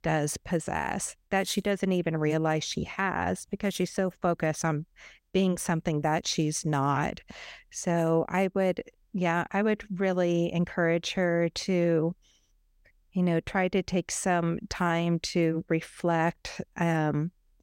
does possess that she doesn't even realize she has because she's so focused on being something that she's not. So I would, yeah, I would really encourage her to, you know, try to take some time to reflect um,